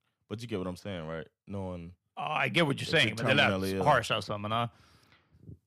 but you get what I'm saying, right? Knowing uh, I get what you're saying, but then that's Ill. harsh, or something, huh?